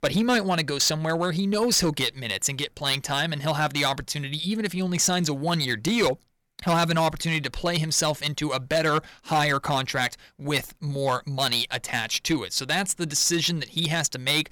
But he might want to go somewhere where he knows he'll get minutes and get playing time and he'll have the opportunity, even if he only signs a one year deal. He'll have an opportunity to play himself into a better, higher contract with more money attached to it. So that's the decision that he has to make.